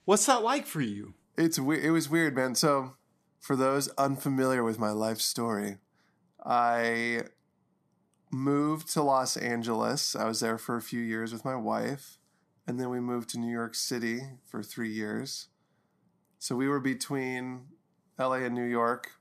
what's that like for you it's it was weird man so for those unfamiliar with my life story i moved to los angeles i was there for a few years with my wife and then we moved to new york city for 3 years so we were between la and new york